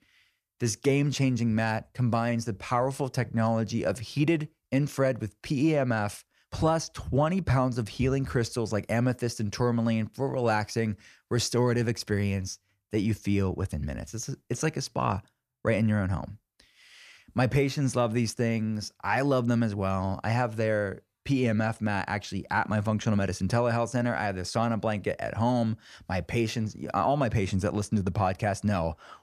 This game changing mat combines the powerful technology of heated infrared with PEMF plus 20 pounds of healing crystals like amethyst and tourmaline for relaxing, restorative experience that you feel within minutes. It's like a spa right in your own home. My patients love these things. I love them as well. I have their PEMF mat actually at my functional medicine telehealth center. I have the sauna blanket at home. My patients, all my patients that listen to the podcast know